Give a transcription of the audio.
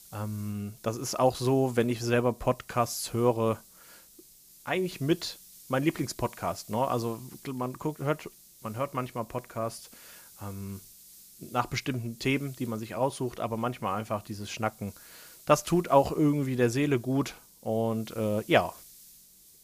Ähm, das ist auch so, wenn ich selber Podcasts höre, eigentlich mit meinem Lieblingspodcast. Ne? Also man, guckt, hört, man hört manchmal Podcasts ähm, nach bestimmten Themen, die man sich aussucht, aber manchmal einfach dieses Schnacken. Das tut auch irgendwie der Seele gut. Und äh, ja.